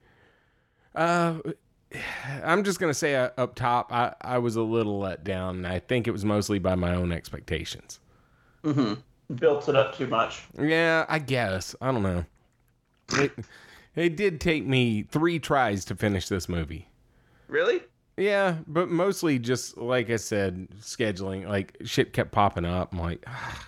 uh, i'm just gonna say up top I, I was a little let down and i think it was mostly by my own expectations mm-hmm. built it up too much yeah i guess i don't know it, it did take me three tries to finish this movie. Really? Yeah, but mostly just like I said, scheduling like shit kept popping up. I'm like, oh,